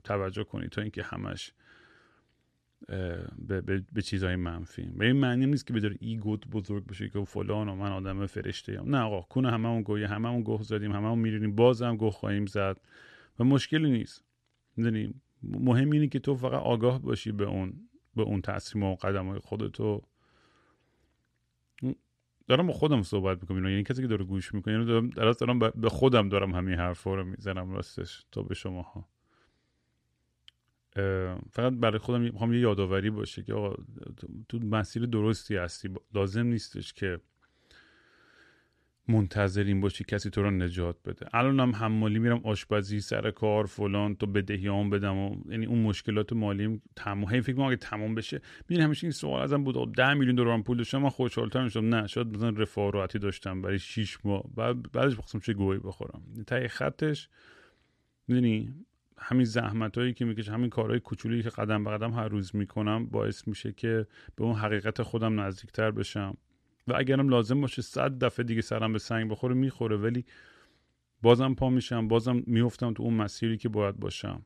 توجه کنی تا اینکه همش به،, به،, به, چیزهای منفی به این معنی نیست که بدار ایگوت بزرگ بشه که فلان و من آدم فرشته نه آقا کون همه اون گوی همه اون گوه زدیم همه اون میریم باز هم گوه خواهیم زد و مشکلی نیست میدونیم مهم اینه که تو فقط آگاه باشی به اون به اون تصمیم و قدم های خودتو دارم با خودم صحبت بکنم یعنی کسی که داره گوش میکنه یعنی دارم, دارم به خودم دارم همین حرفا رو میزنم راستش تو به شما فقط برای خودم میخوام یه یادآوری باشه که آقا تو مسیر درستی هستی لازم نیستش که منتظر باشی کسی تو رو نجات بده الان هم حمالی میرم آشپزی سر کار فلان تو بدهی بدم و یعنی اون مشکلات مالیم تمام هی فکر اگه تمام بشه میگن همیشه این سوال ازم بود 10 میلیون دلار پول داشتم من خوشحال‌ترم شدم نه شاید مثلا رفاه داشتم برای 6 ماه بعد بعدش بخوام چه گویی بخورم تای خطش همین زحمت هایی که میکشم همین کارهای کوچولی که قدم به قدم هر روز میکنم باعث میشه که به اون حقیقت خودم نزدیکتر بشم و اگرم لازم باشه صد دفعه دیگه سرم به سنگ بخوره میخوره ولی بازم پا میشم بازم میفتم تو اون مسیری که باید باشم